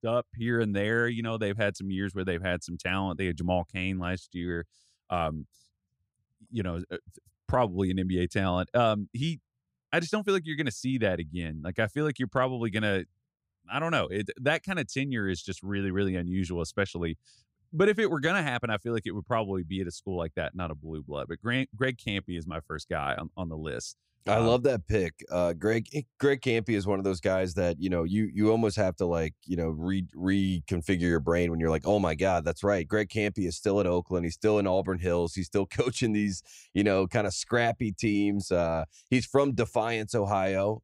up here and there. You know, they've had some years where they've had some talent. They had Jamal Kane last year. Um, you know, probably an NBA talent. Um, he, I just don't feel like you're going to see that again. Like, I feel like you're probably going to. I don't know. It, that kind of tenure is just really, really unusual, especially. But if it were going to happen, I feel like it would probably be at a school like that, not a blue blood. But Grant, Greg Campy is my first guy on, on the list. I love that pick, uh, Greg. Greg Campy is one of those guys that you know you you almost have to like you know re, reconfigure your brain when you're like oh my god that's right Greg Campy is still at Oakland he's still in Auburn Hills he's still coaching these you know kind of scrappy teams uh, he's from Defiance Ohio